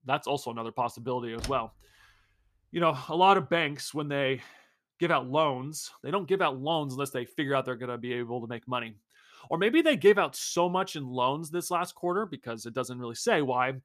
that's also another possibility as well you know a lot of banks when they give out loans they don't give out loans unless they figure out they're gonna be able to make money or maybe they gave out so much in loans this last quarter because it doesn't really say why